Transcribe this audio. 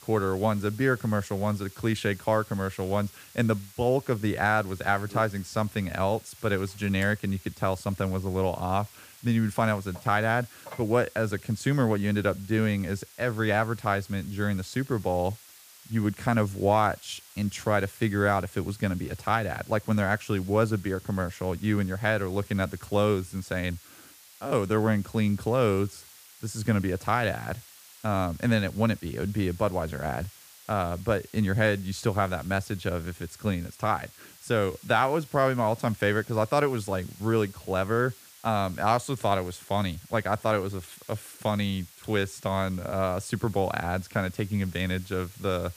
One's a beer commercial, one's a cliche car commercial, one's and the bulk of the ad was advertising something else, but it was generic and you could tell something was a little off. And then you would find out it was a tide ad. But what as a consumer, what you ended up doing is every advertisement during the Super Bowl, you would kind of watch and try to figure out if it was gonna be a tide ad. Like when there actually was a beer commercial, you in your head are looking at the clothes and saying, Oh, they're wearing clean clothes. This is going to be a Tide ad, um, and then it wouldn't be. It would be a Budweiser ad, uh, but in your head, you still have that message of if it's clean, it's Tide. So that was probably my all-time favorite because I thought it was like really clever. Um, I also thought it was funny. Like I thought it was a, f- a funny twist on uh, Super Bowl ads, kind of taking advantage of